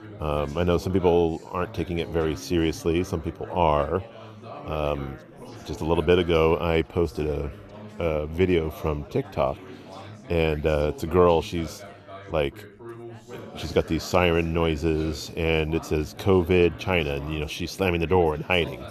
I know some people aren't taking it very seriously, some people are. Um, just a little bit ago, I posted a, a video from TikTok, and uh, it's a girl. She's like, She's got these siren noises, and it says COVID China, and you know she's slamming the door and hiding.